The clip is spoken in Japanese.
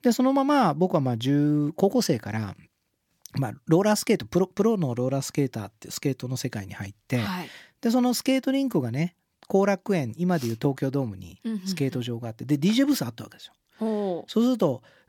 でそのまま僕はまあ十高校生から。まあ、ローラースケートプロ,プロのローラースケーターってスケートの世界に入って、はい、でそのスケートリンクがね後楽園今でいう東京ドームにスケート場があってで DJ ブースあったわけですよそうすると